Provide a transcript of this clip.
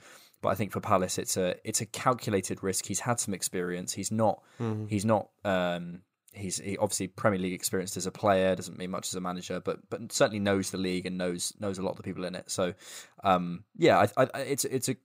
But I think for Palace, it's a it's a calculated risk. He's had some experience. He's not. Mm-hmm. He's not. Um, He's he obviously Premier League experienced as a player doesn't mean much as a manager, but but certainly knows the league and knows knows a lot of the people in it. So um, yeah, I, I, it's it's